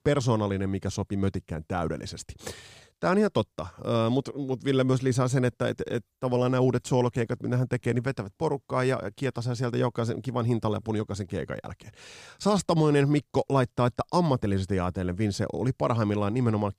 persoonallinen, mikä sopi mötikään täydellisesti. Tämä on ihan totta, öö, mutta mut Ville myös lisää sen, että et, et, tavallaan nämä uudet soolokeikat, mitä hän tekee, niin vetävät porukkaa ja, ja sen sieltä jokaisen kivan hintalepun jokaisen keikan jälkeen. Saastamoinen Mikko laittaa, että ammatillisesti ajatellen Vince oli parhaimmillaan nimenomaan